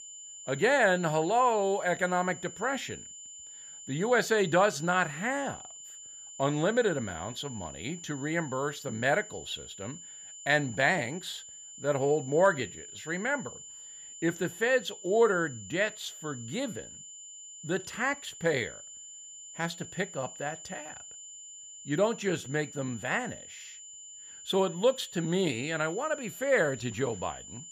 Again, hello, economic depression. The USA does not have unlimited amounts of money to reimburse the medical system and banks that hold mortgages. Remember, if the feds order debts forgiven, the taxpayer has to pick up that tab. You don't just make them vanish. So it looks to me, and I want to be fair to Joe Biden,